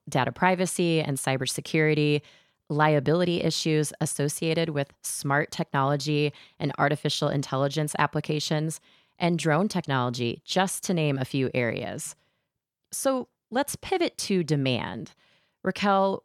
data privacy and cybersecurity, liability issues associated with smart technology and artificial intelligence applications, and drone technology, just to name a few areas. So let's pivot to demand. Raquel,